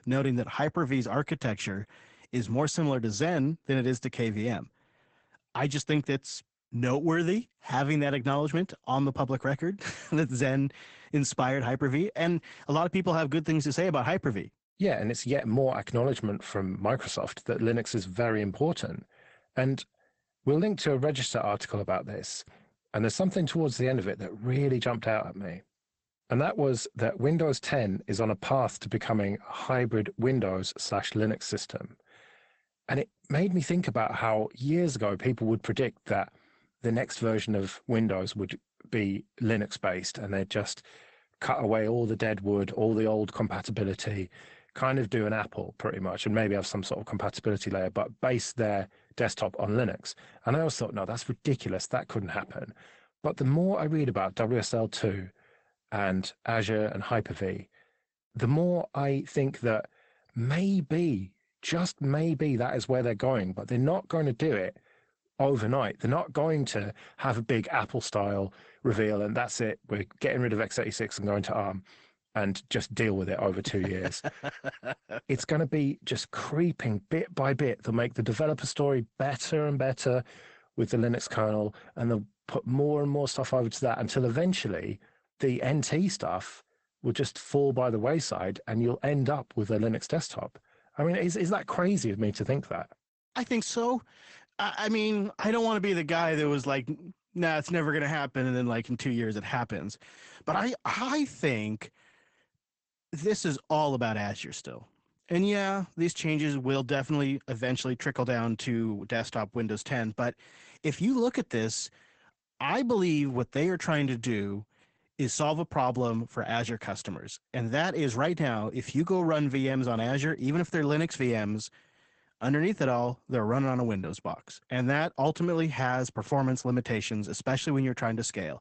noting that Hyper-V's architecture is more similar to Zen than it is to KVM I just think that's Noteworthy having that acknowledgement on the public record that Zen inspired Hyper V. And a lot of people have good things to say about Hyper V. Yeah, and it's yet more acknowledgement from Microsoft that Linux is very important. And we'll link to a register article about this. And there's something towards the end of it that really jumped out at me. And that was that Windows 10 is on a path to becoming a hybrid Windows slash Linux system. And it made me think about how years ago people would predict that. The next version of Windows would be Linux-based, and they'd just cut away all the dead wood, all the old compatibility, kind of do an Apple pretty much, and maybe have some sort of compatibility layer, but base their desktop on Linux. And I always thought, no, that's ridiculous. That couldn't happen. But the more I read about WSL2 and Azure and Hyper-V, the more I think that maybe, just maybe that is where they're going, but they're not going to do it. Overnight. They're not going to have a big Apple style reveal and that's it, we're getting rid of X86 and going to ARM and just deal with it over two years. it's going to be just creeping bit by bit. They'll make the developer story better and better with the Linux kernel and they'll put more and more stuff over to that until eventually the NT stuff will just fall by the wayside and you'll end up with a Linux desktop. I mean, is is that crazy of me to think that? I think so. I mean, I don't want to be the guy that was like, "No, nah, it's never going to happen," and then like in two years it happens. But I, I think this is all about Azure still. And yeah, these changes will definitely eventually trickle down to desktop Windows 10. But if you look at this, I believe what they are trying to do is solve a problem for Azure customers, and that is right now. If you go run VMs on Azure, even if they're Linux VMs. Underneath it all, they're running on a Windows box. And that ultimately has performance limitations, especially when you're trying to scale.